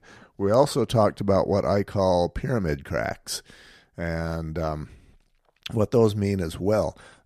We also talked about what I call pyramid cracks and um, what those mean as well.